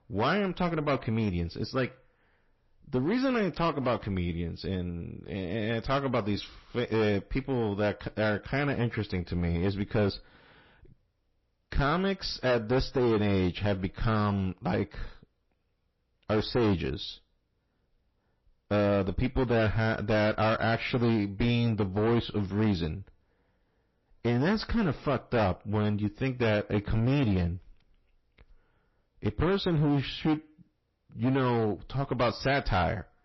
why I'm talking about comedians? It's like the reason I talk about comedians and and, and I talk about these f- uh, people that are kind of interesting to me is because comics at this day and age have become like. Are sages, uh, the people that ha- that are actually being the voice of reason, and that's kind of fucked up when you think that a comedian, a person who should, you know, talk about satire,